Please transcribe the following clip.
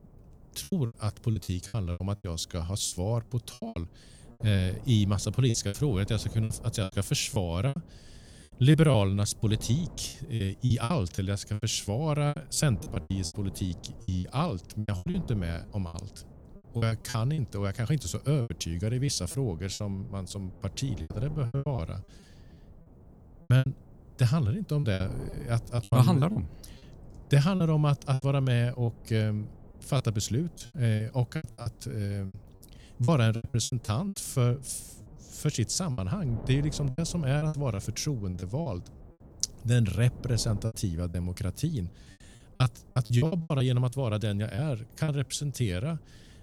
tror att politik handlar om att jag ska ha svar på tal eh, i massa politiska frågor. Att jag ska, kunna, att jag ska försvara Liberalernas politik eh, i allt. Eller jag ska försvara Centerpartiets politik i allt. Men jag håller ju inte med om allt och jag kan inte och jag kanske inte är så övertygad i vissa frågor som man som partiledare behöver vara. Men det handlar inte om det. Att, att man, Vad handlar det om? Det handlar om att, att vara med och eh, fatta beslut eh, och att, att eh, vara en representant för, f- för sitt sammanhang. Det är liksom det som är att vara förtroendevald. Den representativa demokratin. Att, att jag bara genom att vara den jag är kan representera